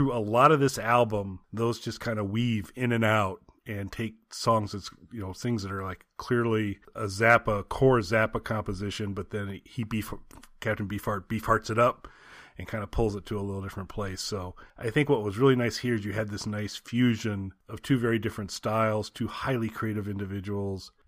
a lot of this album, those just kind of weave in and out. And take songs that's you know things that are like clearly a Zappa core Zappa composition, but then he beef Captain Beefheart beef hearts it up. And kind of pulls it to a little different place. So I think what was really nice here is you had this nice fusion of two very different styles, two highly creative individuals,